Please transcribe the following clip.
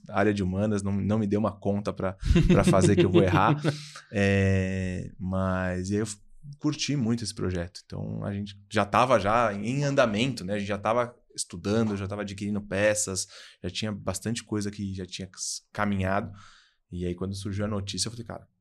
área de humanas, não, não me deu uma conta para fazer que eu vou errar, é, mas e aí eu curti muito esse projeto, então a gente já estava já em andamento, né? a gente já estava estudando, já estava adquirindo peças, já tinha bastante coisa que já tinha caminhado, e aí, quando surgiu a notícia, eu falei, cara,